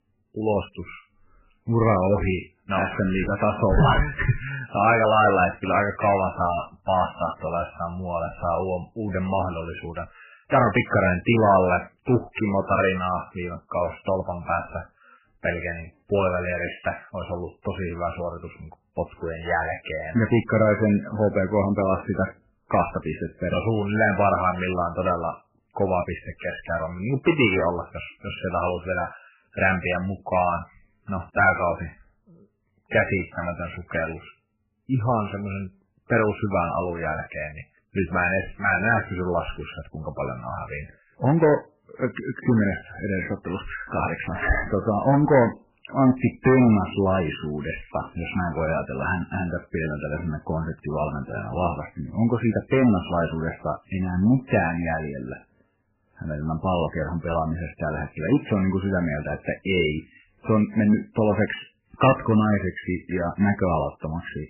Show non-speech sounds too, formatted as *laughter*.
ulostus. Ura ohi no. SM-liikatasolla. *laughs* no aika lailla, että kyllä aika kauan saa pahtaa tuolla jossain muualla, että saa uuden mahdollisuuden. Jarno pikkarainen tilalle, tuhkimo tarinaa viime kausi Tolpan päässä pelkeä niin puoliväljärjestä, olisi ollut tosi hyvä suoritus, niin kuin potkujen jälkeen. Ja pikkaraisen HPK on pelasi sitä kahta pistettä. perässä No suunnilleen parhaimmillaan todella kova piste keskiarvo. Niin pitikin olla, jos, jos sieltä halusi vielä rämpiä mukaan. No tämä kausi käsittämätön sukellus ihan semmoisen perushyvän alun jälkeen. Niin nyt mä en, edes, en pysy laskussa, että kuinka paljon ne on hävin. Onko ky- kymmenestä edellistä ottelusta kahdeksan. onko Antti Pennaslaisuudesta, jos näin voi ajatella, Hän, häntä pidetään tällaisena konseptivalmentajana vahvasti, niin onko siitä Pennaslaisuudesta enää mitään jäljellä Hämeenlinnan pallokerhon pelaamisessa tällä hetkellä? Itse on niin sitä mieltä, että ei. Se on mennyt tuollaiseksi katkonaiseksi ja näköalattomaksi